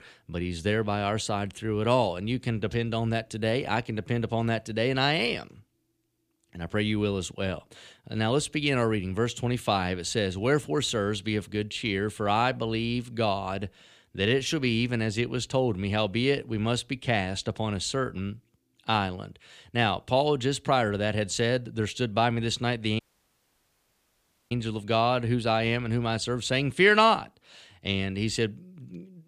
but he's there by our side through it all. And you can depend on that today. I can depend upon that today, and I am. I pray you will as well. Now let's begin our reading. Verse 25. It says, Wherefore, sirs, be of good cheer, for I believe God that it shall be even as it was told me, howbeit we must be cast upon a certain island. Now, Paul just prior to that had said, There stood by me this night the angel of God, whose I am and whom I serve, saying, Fear not. And he said,